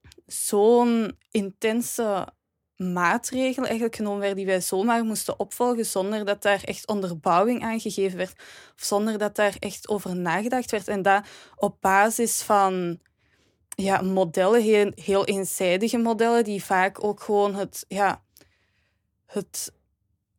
zo'n intense maatregelen eigenlijk genomen werden die wij zomaar moesten opvolgen... zonder dat daar echt onderbouwing aan gegeven werd... of zonder dat daar echt over nagedacht werd. En dat op basis van ja, modellen, heel, heel eenzijdige modellen... die vaak ook gewoon het, ja, het